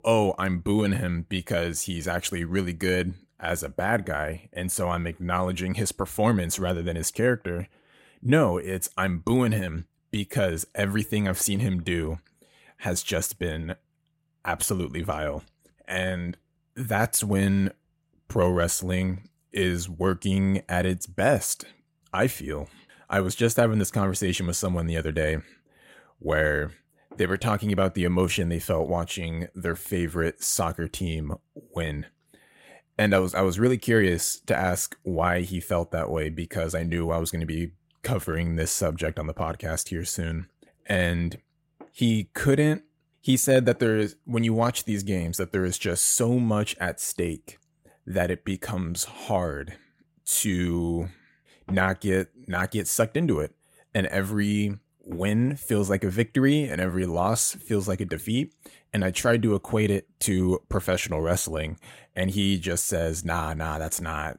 oh, I'm booing him because he's actually really good as a bad guy. And so I'm acknowledging his performance rather than his character. No, it's I'm booing him because everything I've seen him do has just been absolutely vile. And that's when pro wrestling is working at its best, I feel. I was just having this conversation with someone the other day where they were talking about the emotion they felt watching their favorite soccer team win and i was i was really curious to ask why he felt that way because i knew i was going to be covering this subject on the podcast here soon and he couldn't he said that there is when you watch these games that there is just so much at stake that it becomes hard to not get not get sucked into it and every win feels like a victory and every loss feels like a defeat and i tried to equate it to professional wrestling and he just says nah nah that's not